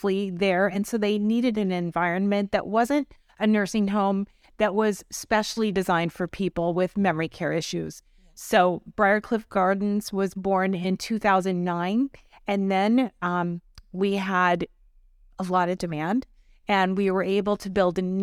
there and so they needed an environment that wasn't a nursing home that was specially designed for people with memory care issues so briarcliff gardens was born in 2009 and then um, we had a lot of demand, and we were able to build